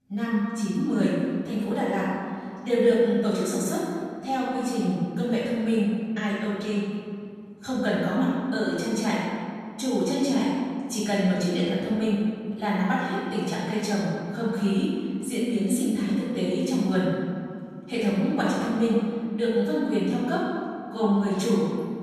5, 9, 10, thành phố Đà Lạt đều được tổ chức sản xuất theo quy trình công nghệ thông minh IoT. Không cần có mặt ở trang trại, chủ trang trại chỉ cần một chiếc điện thoại thông minh là nắm bắt hết tình trạng cây trồng, không khí, diễn biến sinh thái thực tế trong vườn. Hệ thống quản trị thông minh được phân quyền theo cấp, gồm người chủ,